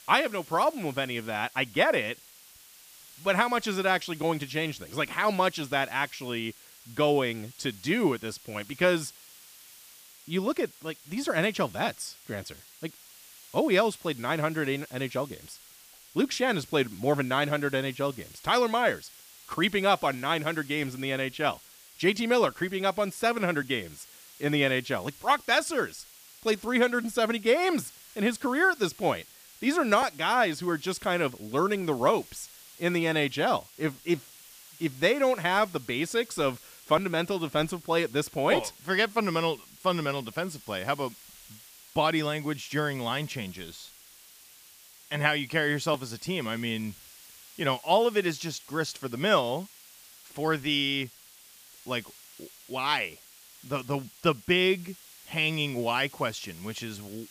I have no problem with any of that. I get it. But how much is it actually going to change things? Like, how much is that actually going to do at this point? Because you look at, like, these are NHL vets, Drancer. Like, OEL has played 900 NHL games. Luke Shen has played more than 900 NHL games. Tyler Myers, creeping up on 900 games in the NHL. JT Miller creeping up on 700 games in the NHL. Like Brock Besser's played 370 games in his career at this point. These are not guys who are just kind of learning the ropes in the NHL. If if if they don't have the basics of fundamental defensive play at this point, oh, forget fundamental fundamental defensive play. How about body language during line changes and how you carry yourself as a team? I mean, you know, all of it is just grist for the mill for the. Like why the the the big hanging why question, which is